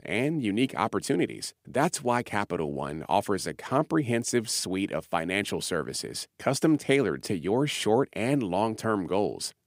and unique opportunities. That's why Capital One offers a comprehensive suite of financial services, custom-tailored to your short and long-term goals,